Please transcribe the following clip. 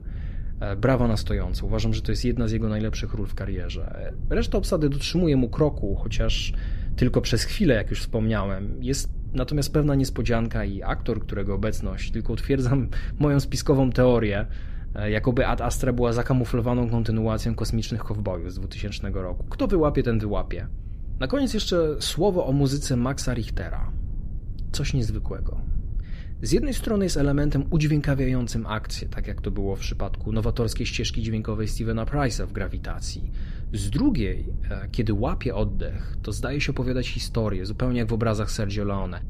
Brawa na stojąco. uważam, że to jest jedna z jego najlepszych ról w karierze. Reszta obsady dotrzymuje mu kroku, chociaż tylko przez chwilę, jak już wspomniałem, jest natomiast pewna niespodzianka i aktor, którego obecność, tylko utwierdzam moją spiskową teorię. Jakoby Ad Astra była zakamuflowaną kontynuacją kosmicznych Kowbojów z 2000 roku. Kto wyłapie, ten wyłapie. Na koniec jeszcze słowo o muzyce Maxa Richtera. Coś niezwykłego. Z jednej strony jest elementem udźwiękawiającym akcję, tak jak to było w przypadku nowatorskiej ścieżki dźwiękowej Stevena Price'a w grawitacji. Z drugiej, kiedy łapie oddech, to zdaje się opowiadać historię, zupełnie jak w obrazach Sergio Leone.